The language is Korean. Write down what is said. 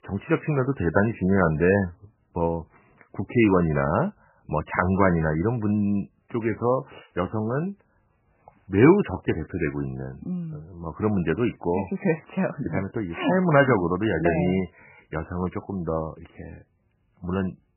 정치적 측면도 대단히 중요한데, 뭐 국회의원이나 뭐 장관이나 이런 분 쪽에서 여성은 매우 적게 대표되고 있는 음. 뭐 그런 문제도 있고. 사실 그렇죠. 그다음에 예. 또 사회문화적으로도 여전히 네. 여성을 조금 더 이렇게 물론